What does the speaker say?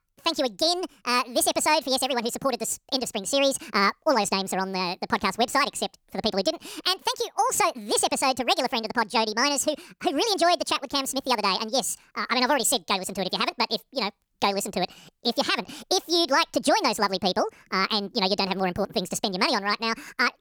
thank you again uh, this episode for yes everyone who supported this end of spring series uh, all those names are on the, the podcast website, except for the people who didn't. And thank you also this episode to regular friend of the pod, Jody Miners, who who really enjoyed the chat with Cam Smith the other day. And yes, uh, I mean I've already said go listen to it if you haven't. But if you know, go listen to it if you haven't. If you'd like to join those lovely people, uh, and you know you don't have more important things to spend your money on right now. Uh,